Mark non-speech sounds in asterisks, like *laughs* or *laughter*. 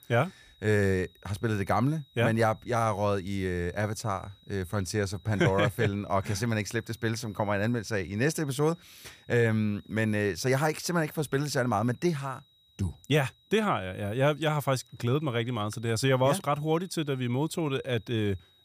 Ja. Øh, har spillet det gamle, ja. men jeg har jeg rådet i uh, Avatar, uh, Frontiers of Pandora *laughs* og kan simpelthen ikke slippe det spil, som kommer i en anmeldelse af i næste episode. Øhm, men øh, Så jeg har ikke simpelthen ikke fået spillet særlig meget, men det har du. Ja, det har jeg. Ja. Jeg, jeg har faktisk glædet mig rigtig meget til det her, så altså, jeg var ja. også ret hurtig til, da vi modtog det, at øh